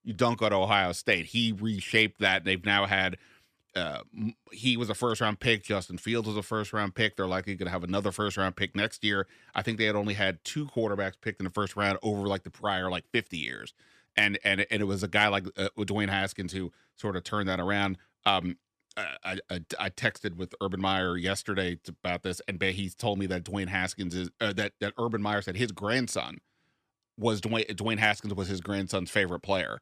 You don't go to Ohio State." He reshaped that. They've now had. Uh, he was a first round pick. Justin Fields was a first round pick. They're likely going to have another first round pick next year. I think they had only had two quarterbacks picked in the first round over like the prior like fifty years. And, and, and it was a guy like uh, Dwayne Haskins who sort of turned that around. Um, I I, I texted with Urban Meyer yesterday about this, and he's told me that Dwayne Haskins is uh, that that Urban Meyer said his grandson was Dwayne Dwayne Haskins was his grandson's favorite player